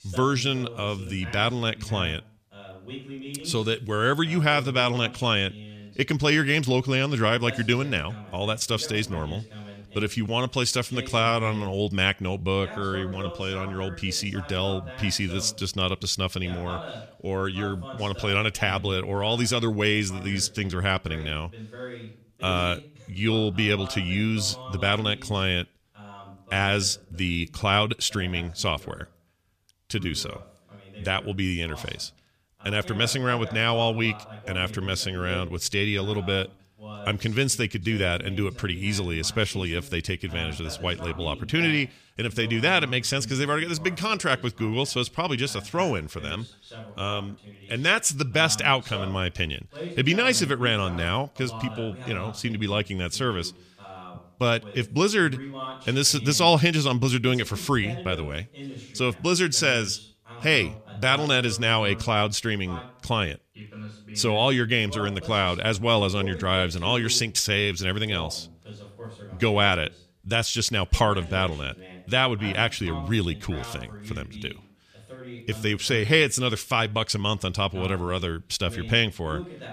version of the BattleNet client so that wherever you have the BattleNet client, it can play your games locally on the drive like you're doing now. All that stuff stays normal. But if you want to play stuff from the cloud on an old Mac notebook or you want to play it on your old PC, or Dell PC that's just not up to snuff anymore, or you want to play it on a tablet or all these other ways that these things are happening now, uh, you'll be able to use the Battlenet client as the cloud streaming software to do so. That will be the interface. And after messing around with now all week and after messing around with Stadia a little bit, I'm convinced they could do that and do it pretty easily, especially if they take advantage of this white label opportunity. And if they do that, it makes sense because they've already got this big contract with Google. So it's probably just a throw in for them. Um and that's the best outcome in my opinion. It'd be nice if it ran on now cuz people, you know, seem to be liking that service. But if Blizzard and this this all hinges on Blizzard doing it for free, by the way. So if Blizzard says, "Hey, BattleNet is now a cloud streaming client. So all your games are in the cloud as well as on your drives and all your sync saves and everything else. Go at it. That's just now part of BattleNet." That would be actually a really cool thing for them to do. If they say, "Hey, it's another five bucks a month on top of whatever other stuff you're paying for,"